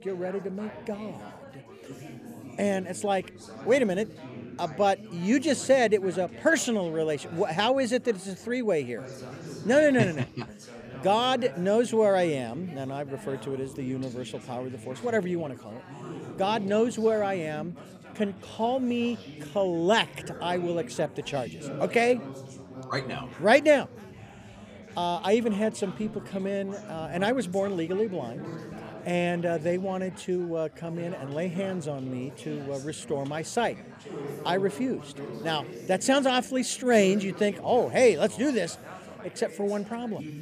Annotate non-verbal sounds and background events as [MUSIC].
you're ready to meet god and it's like, wait a minute, uh, but you just said it was a personal relation. How is it that it's a three way here? No, no, no, no, no. [LAUGHS] God knows where I am, and I refer to it as the universal power of the force, whatever you want to call it. God knows where I am, can call me collect. I will accept the charges, okay? Right now. Right now. Uh, I even had some people come in, uh, and I was born legally blind and uh, they wanted to uh, come in and lay hands on me to uh, restore my sight i refused now that sounds awfully strange you think oh hey let's do this except for one problem